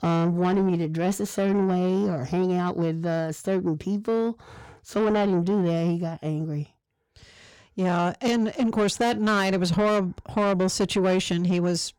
um, wanted me to dress a certain way or hang out with uh, certain people so when i didn't do that he got angry yeah, and, and, of course, that night, it was a horrible, horrible situation. He was